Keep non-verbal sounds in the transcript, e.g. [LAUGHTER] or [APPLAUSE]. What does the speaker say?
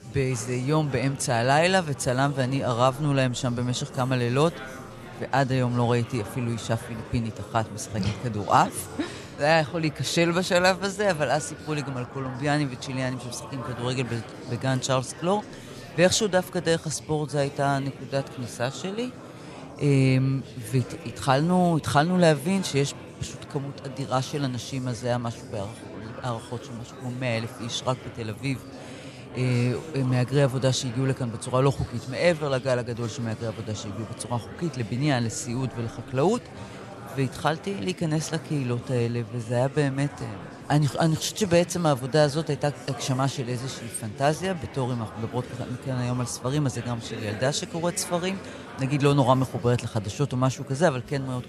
באיזה יום באמצע הלילה, וצלם ואני ערבנו להם שם במשך כמה לילות. ועד היום לא ראיתי אפילו אישה פיליפינית אחת משחקת [LAUGHS] כדורעף. [LAUGHS] זה היה יכול להיכשל בשלב הזה, אבל אז סיפרו לי גם על קולומביאנים וצ'יליאנים שמשחקים כדורגל בגן צ'ארלס קלור, ואיכשהו דווקא דרך הספורט זו הייתה נקודת כניסה שלי. והתחלנו להבין שיש פשוט כמות אדירה של אנשים, אז זה היה משהו בהערכות של משהו כמו 100 אלף איש רק בתל אביב. מהגרי עבודה שהגיעו לכאן בצורה לא חוקית, מעבר לגל הגדול של מהגרי עבודה שהגיעו בצורה חוקית, לבניין, לסיעוד ולחקלאות. והתחלתי להיכנס לקהילות האלה, וזה היה באמת... אני, אני חושבת שבעצם העבודה הזאת הייתה הגשמה של איזושהי פנטזיה, בתור אם אנחנו מדברות ככה, כאן היום על ספרים, אז זה גם של ילדה שקוראת ספרים. נגיד לא נורא מחוברת לחדשות או משהו כזה, אבל כן מאוד